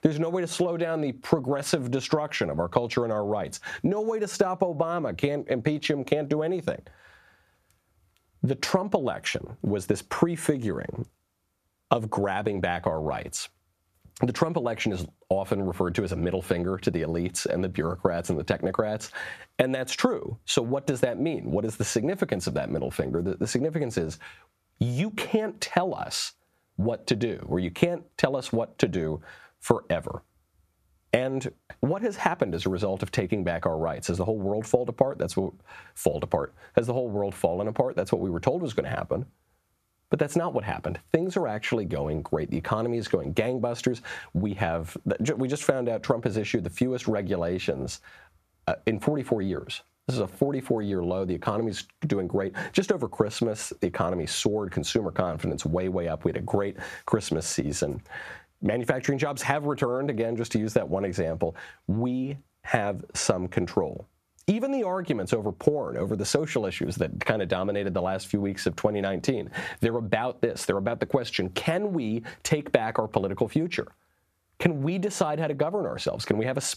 There's no way to slow down the progressive destruction of our culture and our rights. No way to stop Obama. Can't impeach him, can't do anything. The Trump election was this prefiguring of grabbing back our rights. The Trump election is often referred to as a middle finger to the elites and the bureaucrats and the technocrats, and that's true. So, what does that mean? What is the significance of that middle finger? The, the significance is you can't tell us what to do, or you can't tell us what to do forever. And what has happened as a result of taking back our rights? Has the whole world fall apart? That's fall apart. Has the whole world fallen apart? That's what we were told was going to happen, but that's not what happened. Things are actually going great. The economy is going gangbusters. We have. We just found out Trump has issued the fewest regulations uh, in forty-four years. This is a 44-year low. the economy's doing great. Just over Christmas, the economy soared consumer confidence way way up. We had a great Christmas season. Manufacturing jobs have returned, again, just to use that one example, we have some control. Even the arguments over porn over the social issues that kind of dominated the last few weeks of 2019, they're about this. They're about the question, can we take back our political future? Can we decide how to govern ourselves? Can we have a